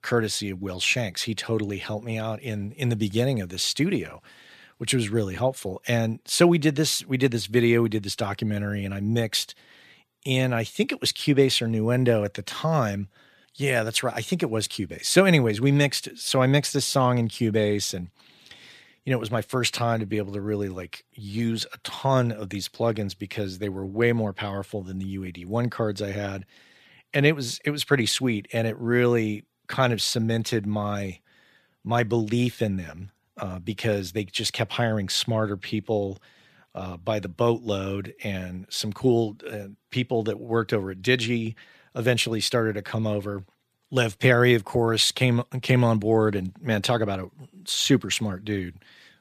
courtesy of Will Shanks. He totally helped me out in in the beginning of this studio which was really helpful. And so we did this we did this video, we did this documentary and I mixed in I think it was Cubase or Nuendo at the time. Yeah, that's right. I think it was Cubase. So anyways, we mixed so I mixed this song in Cubase and you know it was my first time to be able to really like use a ton of these plugins because they were way more powerful than the UAD 1 cards I had. And it was it was pretty sweet and it really kind of cemented my my belief in them. Uh, because they just kept hiring smarter people uh, by the boatload, and some cool uh, people that worked over at Digi eventually started to come over. Lev Perry, of course, came came on board, and man, talk about a super smart dude,